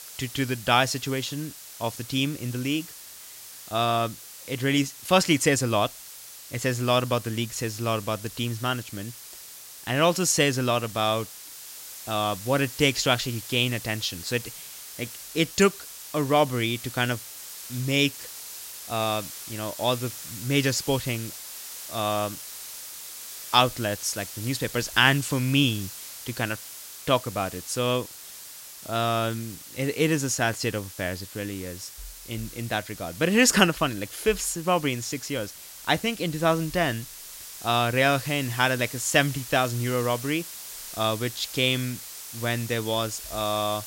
to, to the dire situation of the team in the league. Uh, it really, firstly, it says a lot it says a lot about the league says a lot about the team's management and it also says a lot about uh, what it takes to actually gain attention so it like it took a robbery to kind of make uh, you know all the major sporting uh, outlets like the newspapers and for me to kind of talk about it so um it, it is a sad state of affairs it really is in, in that regard, but it is kind of funny. Like fifth robbery in six years. I think in two thousand ten, uh, Real Hen had a, like a seventy thousand euro robbery, uh, which came when there was a